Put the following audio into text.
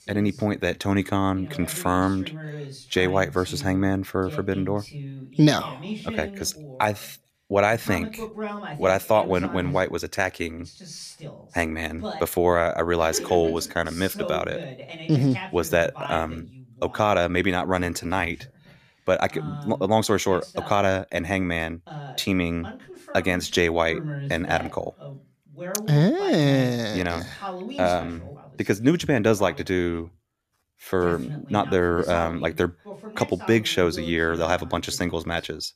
at any point that Tony Khan confirmed? jay white versus hangman for forbidden door no okay because I, th- what i think what i thought when when white was attacking hangman before i, I realized cole was kind of miffed about it mm-hmm. was that um, okada maybe not run in tonight but a long story short okada and hangman teaming against jay white and adam cole eh. you know um, because new japan does like to do for not their, um, like their couple big shows a year, they'll have a bunch of singles matches.